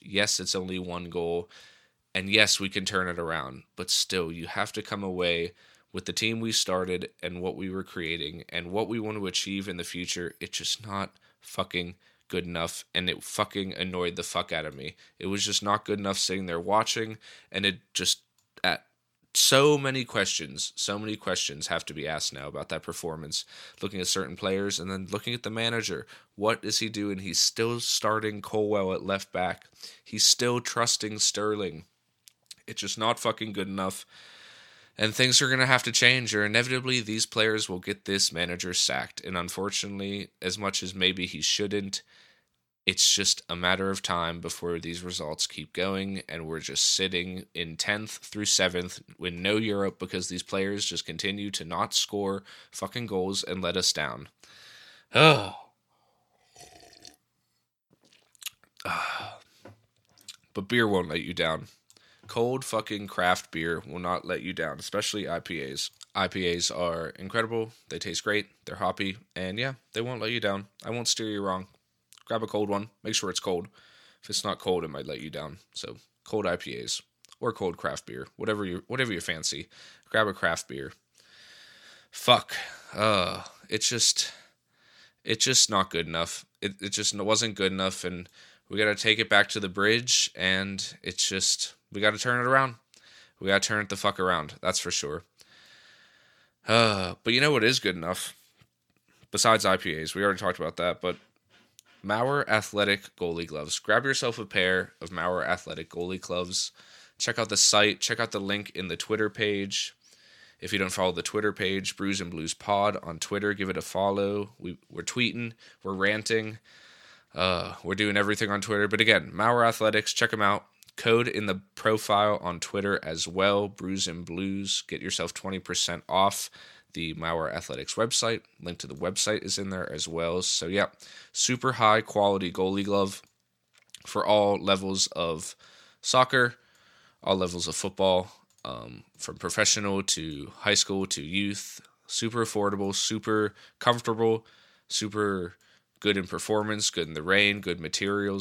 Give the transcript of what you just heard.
Yes, it's only one goal. And yes, we can turn it around. But still, you have to come away with the team we started and what we were creating and what we want to achieve in the future. It's just not fucking good enough. And it fucking annoyed the fuck out of me. It was just not good enough sitting there watching. And it just so many questions so many questions have to be asked now about that performance looking at certain players and then looking at the manager what is he doing he's still starting colwell at left back he's still trusting sterling it's just not fucking good enough and things are going to have to change or inevitably these players will get this manager sacked and unfortunately as much as maybe he shouldn't it's just a matter of time before these results keep going, and we're just sitting in 10th through 7th with no Europe because these players just continue to not score fucking goals and let us down. Oh. oh. But beer won't let you down. Cold fucking craft beer will not let you down, especially IPAs. IPAs are incredible, they taste great, they're hoppy, and yeah, they won't let you down. I won't steer you wrong. Grab a cold one. Make sure it's cold. If it's not cold, it might let you down. So cold IPAs. Or cold craft beer. Whatever you whatever you fancy. Grab a craft beer. Fuck. Uh it's just it's just not good enough. It it just wasn't good enough and we gotta take it back to the bridge and it's just we gotta turn it around. We gotta turn it the fuck around, that's for sure. Uh but you know what is good enough? Besides IPAs. We already talked about that, but Mauer Athletic goalie gloves. Grab yourself a pair of Mauer Athletic goalie gloves. Check out the site. Check out the link in the Twitter page. If you don't follow the Twitter page, Bruise and Blues Pod on Twitter, give it a follow. We, we're tweeting. We're ranting. Uh, we're doing everything on Twitter. But again, Mauer Athletics. Check them out. Code in the profile on Twitter as well. Bruise and Blues. Get yourself twenty percent off the Mauer Athletics website, link to the website is in there as well, so yeah, super high quality goalie glove for all levels of soccer, all levels of football, um, from professional to high school to youth, super affordable, super comfortable, super good in performance, good in the rain, good